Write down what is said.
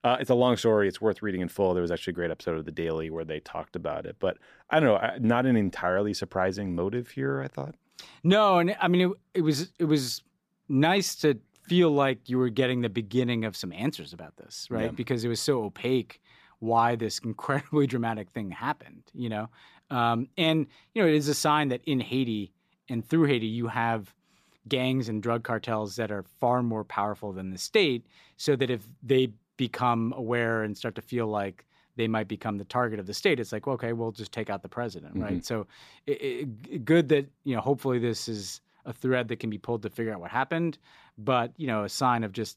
Uh, it's a long story. It's worth reading in full. There was actually a great episode of The Daily where they talked about it. But I don't know, not an entirely surprising motive here, I thought. No, and I mean it, it was it was nice to feel like you were getting the beginning of some answers about this, right? Yeah. because it was so opaque why this incredibly dramatic thing happened you know um, and you know it is a sign that in haiti and through haiti you have gangs and drug cartels that are far more powerful than the state so that if they become aware and start to feel like they might become the target of the state it's like well, okay we'll just take out the president mm-hmm. right so it, it, good that you know hopefully this is a thread that can be pulled to figure out what happened but you know a sign of just